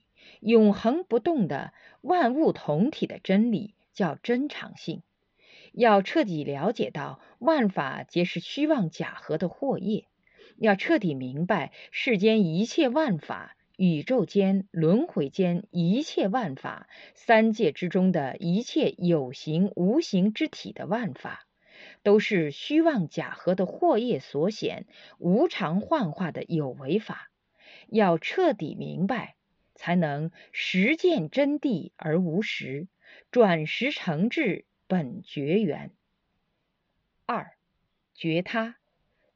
，永恒不动的万物同体的真理，叫真常性。要彻底了解到万法皆是虚妄假和的惑业，要彻底明白世间一切万法、宇宙间轮回间一切万法、三界之中的一切有形无形之体的万法，都是虚妄假和的惑业所显无常幻化的有为法。要彻底明白，才能实践真谛而无实，转实成智。本绝缘，二，绝他